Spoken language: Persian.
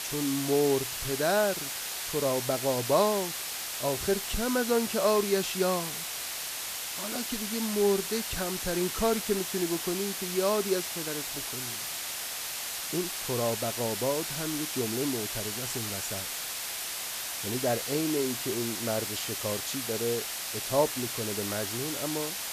چون مرد پدر تو را آخر کم از آن که آریش یاد حالا که دیگه مرده کمترین کاری که میتونی بکنی این که یادی از پدرت بکنی اون تو را هم یه جمله معترض است اون وسط یعنی در عین اینکه این مرد شکارچی داره اتاب میکنه به مجنون اما